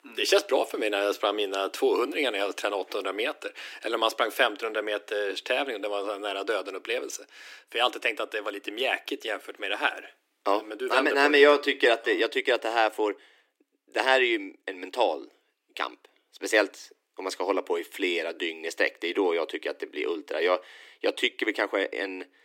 Det känns bra för mig när jag sprang mina 200 när jag tränade 800 meter. Eller när man sprang 1500-meters tävling och det var en nära döden-upplevelse. För jag har alltid tänkt att det var lite mjäkigt jämfört med det här. Ja. Men du nej, nej, det. Men jag tycker att det. Jag tycker att det här får... Det här är ju en mental kamp. Speciellt... Om man ska hålla på i flera dygn i sträck. Det är då jag tycker att det blir ultra jag, jag tycker vi kanske en